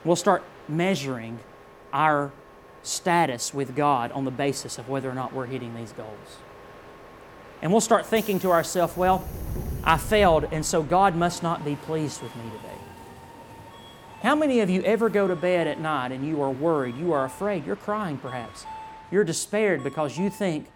we'll start measuring our status with God on the basis of whether or not we're hitting these goals. And we'll start thinking to ourselves, well, I failed and so God must not be pleased with me today. How many of you ever go to bed at night and you are worried? You are afraid? You're crying perhaps you're despaired because you think